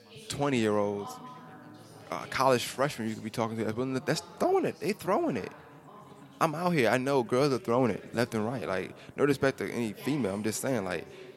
20-year-olds, uh, college freshmen you could be talking to, that's throwing it. They throwing it. I'm out here. I know girls are throwing it left and right. Like no respect to any female. I'm just saying, like